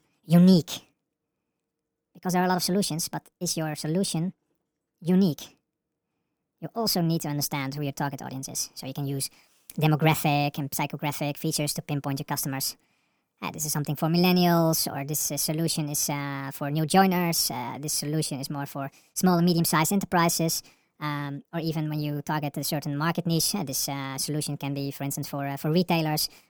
unique. Because there are a lot of solutions, but is your solution unique? You also need to understand who your target audience is. So you can use demographic and psychographic features to pinpoint your customers. Uh, this is something for millennials or this uh, solution is uh, for new joiners. Uh, this solution is more for small and medium sized enterprises um, or even when you target a certain market niche. Uh, this uh, solution can be for instance for uh, for retailers.